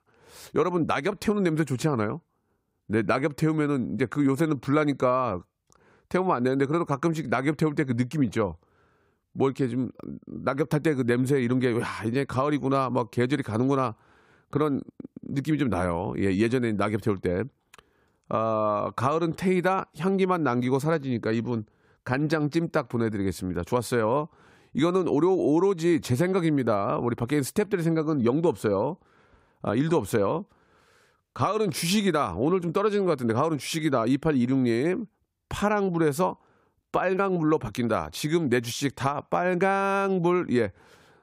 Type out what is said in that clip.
여러분 낙엽 태우는 냄새 좋지 않아요? 근 네, 낙엽 태우면은 이제 그 요새는 불나니까 태우면 안 되는데 그래도 가끔씩 낙엽 태울 때그 느낌 있죠. 뭐 이렇게 지낙엽탈때그 냄새 이런 게와 이제 가을이구나 막 계절이 가는구나 그런 느낌이 좀 나요 예 예전에 낙엽 태울때아 어, 가을은 테이다 향기만 남기고 사라지니까 이분 간장찜 딱 보내드리겠습니다 좋았어요 이거는 오로지 제 생각입니다 우리 밖에 있는 스탭들의 생각은 영도 없어요 아 일도 없어요 가을은 주식이다 오늘 좀 떨어지는 것 같은데 가을은 주식이다 2826님 파랑불에서 빨강불로 바뀐다. 지금 내 주식 다 빨강불. 예.